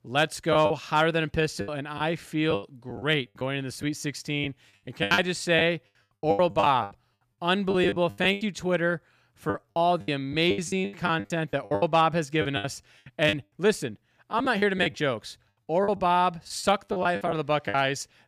Let's go hotter than a pistol, and I feel great going into the Sweet 16. And can I just say, Oral Bob, unbelievable. Thank you, Twitter, for all the amazing content that Oral Bob has given us. And listen, I'm not here to make jokes. Oral Bob sucked the life out of the Buckeyes.